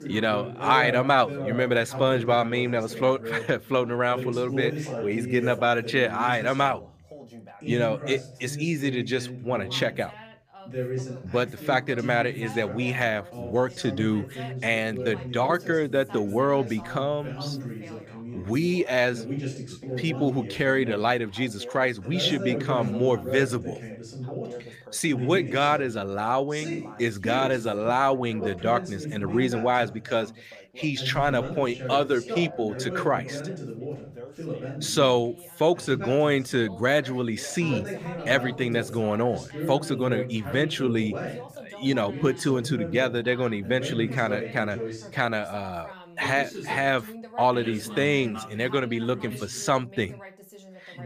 you know all right i'm out you remember that spongebob meme that was float- floating around for a little bit where he's getting up out of chair all right i'm out you know it it's easy to just want to check out but the fact of the matter is that we have work to do. And the darker that the world becomes, we as people who carry the light of Jesus Christ, we should become more visible. See, what God is allowing is God is allowing the darkness. And the reason why is because he's trying to point other people to Christ. So folks are going to gradually see everything that's going on. Folks are going to eventually, you know, put two and two together. They're going to eventually kind of kind of kind of uh ha- have all of these things and they're going to be looking for something.